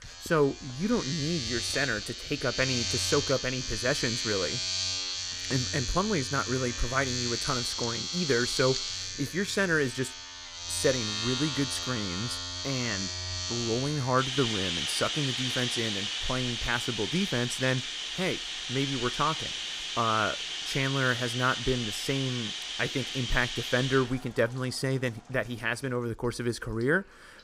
so you don't need your center to take up any to soak up any possessions really and, and plumley is not really providing you a ton of scoring either so if your center is just setting really good screens and rolling hard to the rim and sucking the defense in and playing passable defense then hey maybe we're talking uh chandler has not been the same i think impact defender we can definitely say that, that he has been over the course of his career